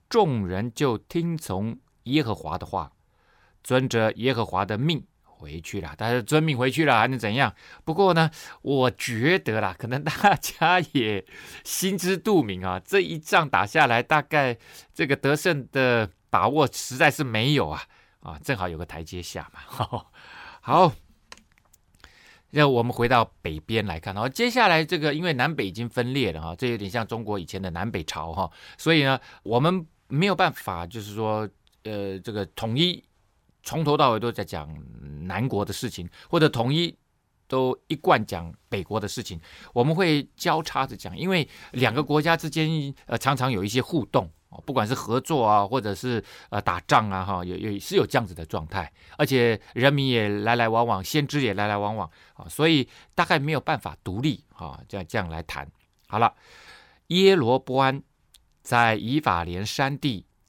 众人就听从耶和华的话，遵着耶和华的命回去了。但是遵命回去了，还能怎样？不过呢，我觉得啦，可能大家也心知肚明啊，这一仗打下来，大概这个得胜的把握实在是没有啊啊，正好有个台阶下嘛。呵呵好。那我们回到北边来看，然后接下来这个，因为南北已经分裂了哈，这有点像中国以前的南北朝哈，所以呢，我们没有办法，就是说，呃，这个统一，从头到尾都在讲南国的事情，或者统一都一贯讲北国的事情，我们会交叉着讲，因为两个国家之间，呃，常常有一些互动。不管是合作啊，或者是呃打仗啊，哈，也也是有这样子的状态，而且人民也来来往往，先知也来来往往啊，所以大概没有办法独立啊，这样这样来谈。好了，耶罗波安在以法莲山地